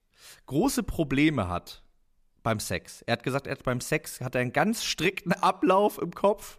große Probleme hat beim Sex. Er hat gesagt, er hat beim Sex einen ganz strikten Ablauf im Kopf